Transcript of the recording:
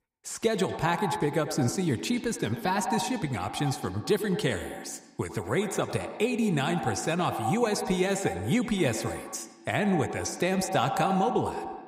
Schedule package pickups and see your cheapest and fastest shipping options from different carriers. With rates up to 89% off USPS and UPS rates. And with the Stamps.com mobile app,